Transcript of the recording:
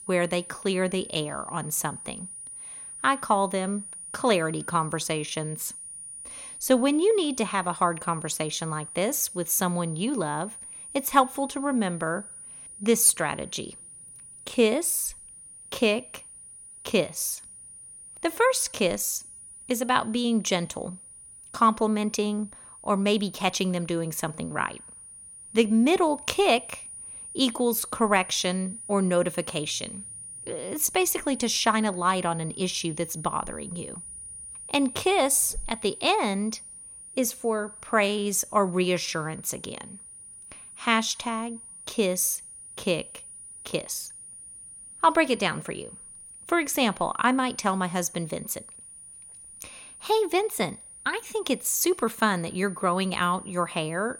where they clear the air on something. I call them clarity conversations. So, when you need to have a hard conversation like this with someone you love, it's helpful to remember this strategy kiss, kick, kiss. The first kiss is about being gentle, complimenting, or maybe catching them doing something right. The middle kick equals correction or notification. It's basically to shine a light on an issue that's bothering you. And kiss at the end is for praise or reassurance again. Hashtag kiss, kick, kiss. I'll break it down for you. For example, I might tell my husband Vincent, Hey Vincent, I think it's super fun that you're growing out your hair